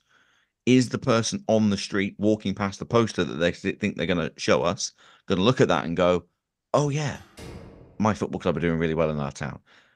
is the person on the street walking past the poster that they think they're going to show us going to look at that and go, oh, yeah, my football club are doing really well in our town?